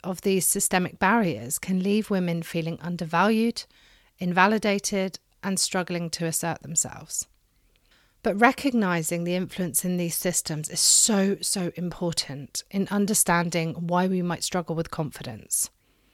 of these systemic barriers can leave women feeling undervalued invalidated and struggling to assert themselves but recognising the influence in these systems is so, so important in understanding why we might struggle with confidence.